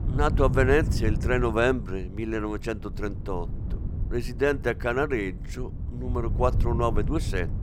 nato a Venezia il 3 novembre 1938, residente a Canareggio, numero